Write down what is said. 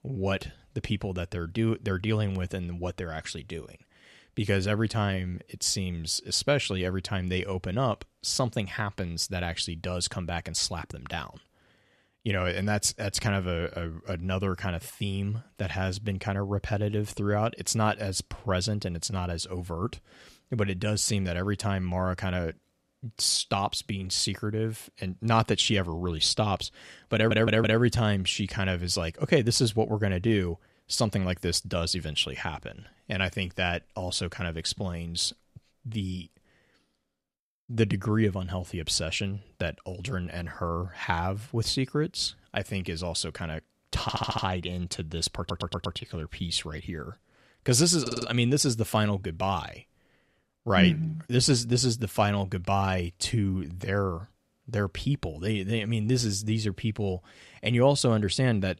what the people that they're, do, they're dealing with and what they're actually doing. Because every time it seems, especially every time they open up, something happens that actually does come back and slap them down you know and that's that's kind of a, a another kind of theme that has been kind of repetitive throughout it's not as present and it's not as overt but it does seem that every time mara kind of stops being secretive and not that she ever really stops but every time she kind of is like okay this is what we're going to do something like this does eventually happen and i think that also kind of explains the the degree of unhealthy obsession that Aldrin and her have with secrets, I think, is also kind of tied into this particular piece right here. Cause this is I mean, this is the final goodbye. Right? Mm-hmm. This is this is the final goodbye to their their people. They, they I mean this is these are people and you also understand that